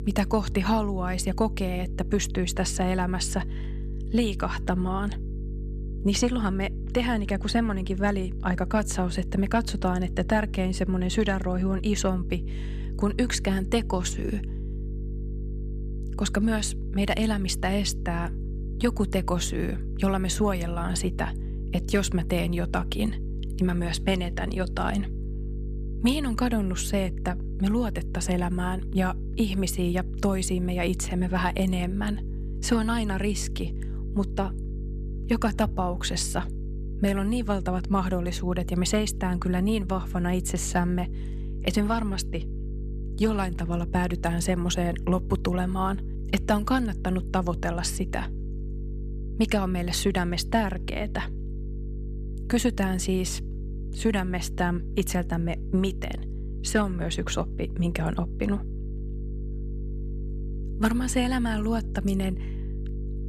mitä kohti haluaisi ja kokee, että pystyisi tässä elämässä liikahtamaan. Niin silloinhan me tehdään ikään kuin semmoinenkin väliaikakatsaus, että me katsotaan, että tärkein semmoinen sydänroihu on isompi kuin yksikään tekosyy. Koska myös meidän elämistä estää joku tekosyy, jolla me suojellaan sitä, että jos mä teen jotakin, niin mä myös menetän jotain. Mihin on kadonnut se, että me luotetta elämään ja ihmisiin ja toisiimme ja itsemme vähän enemmän? Se on aina riski, mutta joka tapauksessa meillä on niin valtavat mahdollisuudet ja me seistään kyllä niin vahvana itsessämme, että me varmasti jollain tavalla päädytään semmoiseen lopputulemaan, että on kannattanut tavoitella sitä mikä on meille sydämestä tärkeää. Kysytään siis sydämestä itseltämme, miten. Se on myös yksi oppi, minkä on oppinut. Varmaan se elämään luottaminen